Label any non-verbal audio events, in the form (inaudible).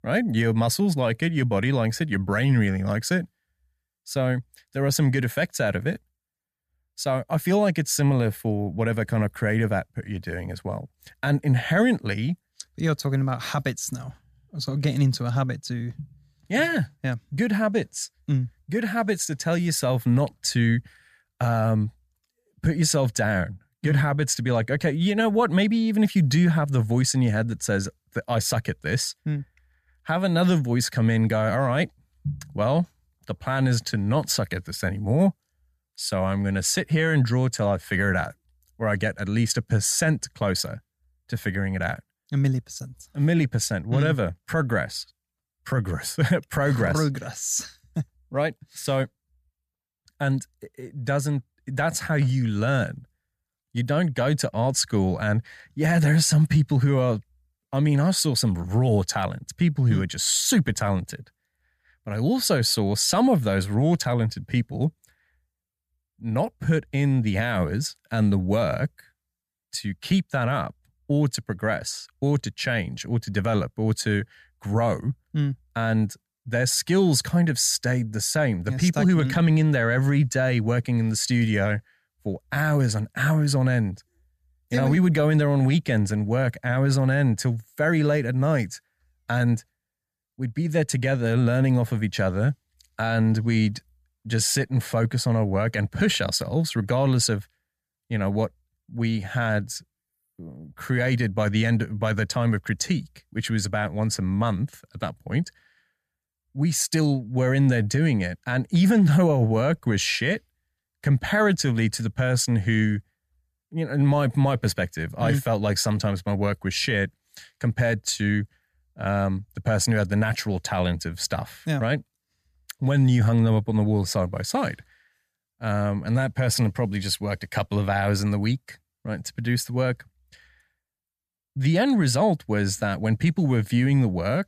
Right. Your muscles like it, your body likes it, your brain really mm-hmm. likes it. So there are some good effects out of it. So I feel like it's similar for whatever kind of creative output you're doing as well. And inherently you're talking about habits now. So getting into a habit to Yeah. Yeah. Good habits. Mm. Good habits to tell yourself not to um, put yourself down. Good habits to be like. Okay, you know what? Maybe even if you do have the voice in your head that says, that "I suck at this," mm. have another voice come in. Go. All right. Well, the plan is to not suck at this anymore. So I'm going to sit here and draw till I figure it out, where I get at least a percent closer to figuring it out. A milli percent. A milli percent. Whatever. Mm. Progress. Progress. (laughs) Progress. Progress. (laughs) right. So, and it doesn't. That's how you learn. You don't go to art school and, yeah, there are some people who are. I mean, I saw some raw talent, people who mm. are just super talented. But I also saw some of those raw talented people not put in the hours and the work to keep that up or to progress or to change or to develop or to grow. Mm. And their skills kind of stayed the same. The yeah, people taken- who were coming in there every day working in the studio. For hours and hours on end, you yeah. know, we would go in there on weekends and work hours on end till very late at night, and we'd be there together, learning off of each other, and we'd just sit and focus on our work and push ourselves, regardless of you know what we had created by the end by the time of critique, which was about once a month at that point. We still were in there doing it, and even though our work was shit. Comparatively to the person who, you know, in my my perspective, mm-hmm. I felt like sometimes my work was shit compared to um, the person who had the natural talent of stuff, yeah. right? When you hung them up on the wall side by side. Um, and that person had probably just worked a couple of hours in the week, right, to produce the work. The end result was that when people were viewing the